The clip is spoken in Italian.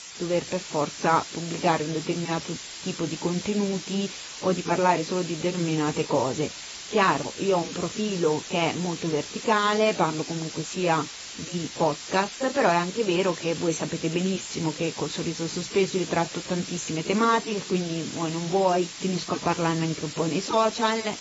dover per forza pubblicare un determinato tipo di contenuti o di parlare solo di determinate cose. Chiaro, io ho un profilo che è molto verticale, parlo comunque sia di podcast, però è anche vero che voi sapete benissimo che con sorriso sospeso io tratto tantissime tematiche, quindi vuoi non vuoi, finisco a parlarne anche un po' nei social